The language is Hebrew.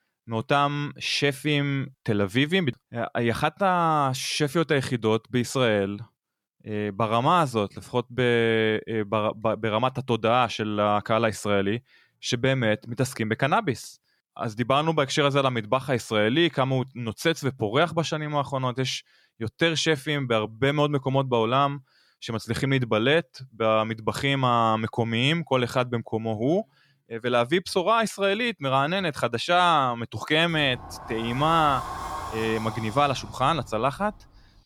מאותם שפים תל אביבים. היא אחת השפיות היחידות בישראל. ברמה הזאת, לפחות ב, ב, ב, ברמת התודעה של הקהל הישראלי, שבאמת מתעסקים בקנאביס. אז דיברנו בהקשר הזה על המטבח הישראלי, כמה הוא נוצץ ופורח בשנים האחרונות, יש יותר שפים בהרבה מאוד מקומות בעולם שמצליחים להתבלט במטבחים המקומיים, כל אחד במקומו הוא, ולהביא בשורה ישראלית מרעננת, חדשה, מתוחכמת, טעימה, מגניבה לשולחן, לצלחת.